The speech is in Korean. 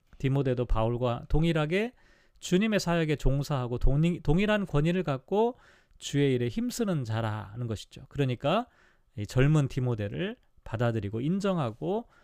디모데도 바울과 동일하게 주님의 사역에 종사하고 동일한 권위를 갖고 주의 일에 힘쓰는 자라는 것이죠. 그러니까 이 젊은 디모데를 받아들이고 인정하고